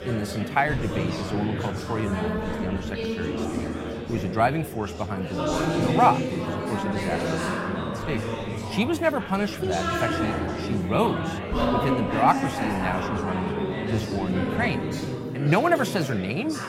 in this entire debate is a woman called Toria Newland, who's the Undersecretary of State? Who was a driving force behind the war in Iraq, which was, of course, a disaster and hurt the United States? She was never punished for that. In fact, she, she rose within the bureaucracy, and now she's running this war in Ukraine. And no one ever says her name.